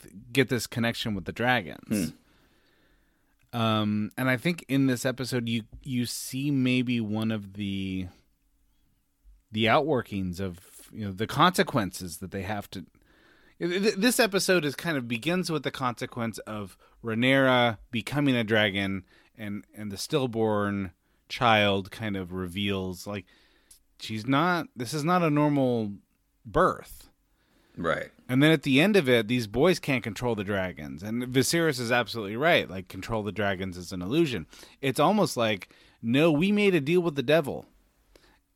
get this connection with the dragons, hmm. um, and I think in this episode you you see maybe one of the the outworkings of you know the consequences that they have to. This episode is kind of begins with the consequence of Rhaenyra becoming a dragon, and and the stillborn child kind of reveals like. She's not. This is not a normal birth, right? And then at the end of it, these boys can't control the dragons. And Viserys is absolutely right. Like, control the dragons is an illusion. It's almost like, no, we made a deal with the devil,